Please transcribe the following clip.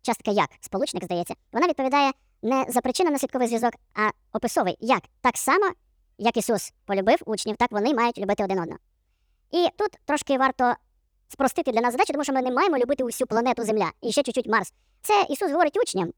частка як сполучник, здається, вона відповідає не за причину на слідковий зв'язок, а описовий, як так само, як Ісус полюбив учнів, так вони мають любити один одного. І тут трошки варто спростити для нас задачу, тому що ми не маємо любити усю планету Земля і ще чуть-чуть Марс. Це Ісус говорить учням.